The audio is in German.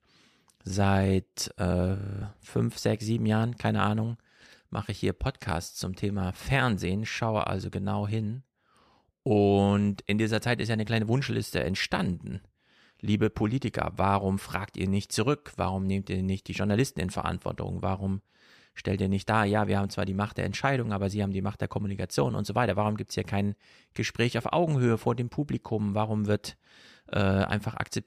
Seit äh, fünf, sechs, sieben Jahren, keine Ahnung, mache ich hier Podcasts zum Thema Fernsehen, schaue also genau hin, und in dieser Zeit ist ja eine kleine Wunschliste entstanden. Liebe Politiker, warum fragt ihr nicht zurück? Warum nehmt ihr nicht die Journalisten in Verantwortung? Warum stellt ihr nicht da, ja, wir haben zwar die Macht der Entscheidung, aber sie haben die Macht der Kommunikation und so weiter. Warum gibt es hier kein Gespräch auf Augenhöhe vor dem Publikum? Warum wird äh, einfach